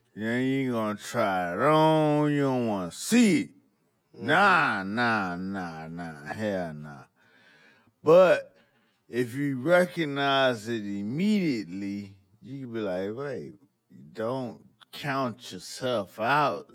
you ain't gonna try it on, you don't wanna see it. Mm-hmm. Nah nah nah nah hell nah. But if you recognize it immediately, you can be like, wait, don't count yourself out.